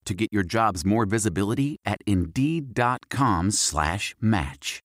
to get your jobs more visibility at indeed.com/match.